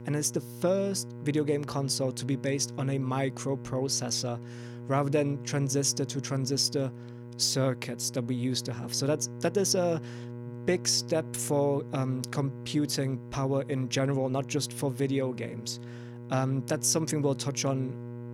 and it's the first video game console to be based on a microprocessor rather than transistor to transistor circuits that we used to have. So that's that is a big step for um, computing power in general, not just for video games. Um, that's something we'll touch on.